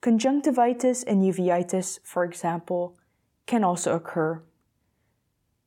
Conjunctivitis and uveitis, for example, can also occur.